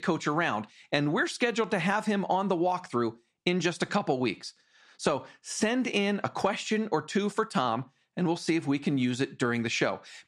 coach around, and we're scheduled to have him on the walkthrough in just a couple weeks. So send in a question or two for Tom and we'll see if we can use it during the show.